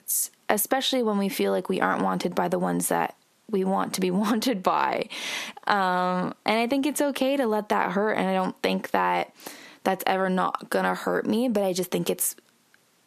especially when we feel like we aren't wanted by the ones that we want to be wanted by. Um, and I think it's okay to let that hurt. And I don't think that that's ever not gonna hurt me, but I just think it's